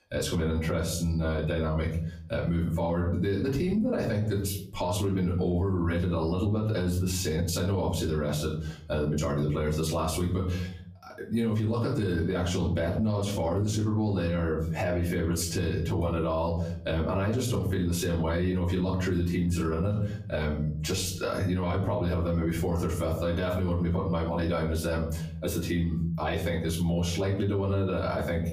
It's going to be an interesting uh, dynamic uh, moving forward. The the team that I think that's possibly been overrated a little bit is the Saints. I know obviously they rested uh, the majority of the players this last week, but. You know, if you look at the the actual bet odds for the Super Bowl, they are heavy favorites to to win it all. Um, and I just don't feel the same way. You know, if you look through the teams that are in it, um just uh, you know, I'd probably have them maybe fourth or fifth. I definitely wouldn't be putting my money down as them as the team I think is most likely to win it. I think